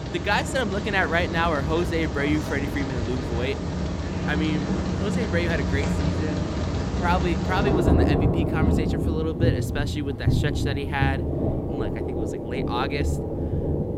the guys that I'm looking at right now are Jose Abreu, Freddie Freeman, and Luke Voigt. I mean, Jose Abreu had a great season. Probably, probably was in the MVP conversation for a little bit, especially with that stretch that he had in, like, I think it was, like, late August.